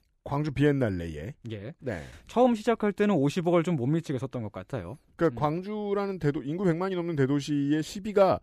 광주 비엔날레에. 예. 네. 처음 시작할 때는 50억을 좀못 미치게 썼던 것 같아요. 그러니까 음. 광주라는 대도, 인구 100만이 넘는 대도시의 시비가